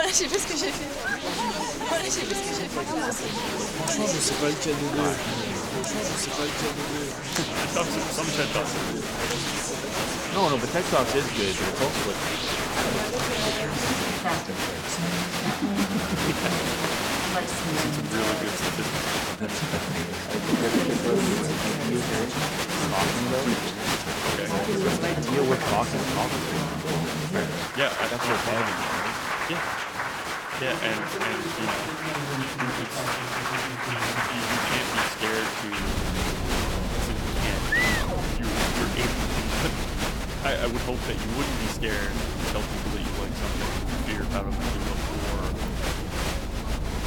uh, if it seems like it's something it's like god i can't believe i'm going to quote ted talks ted um, talks are, some ted talks are really good no no but ted talks is good but it's also like kind of it's it's like pastiche in a way but uh, um, yeah. seen some really uh, good statistics ones on there man ideas worth talking about Okay. Like, if it's an idea worth talking, we we'll talk about it. Yeah, like that's our tagline, right? Yeah, yeah. And and you know, we, it's you, you can't be scared to. Let's say you can't. I mean, you you're you're able to, but I, I would hope that you wouldn't be scared to tell people that you like something for fear of how to make you look or,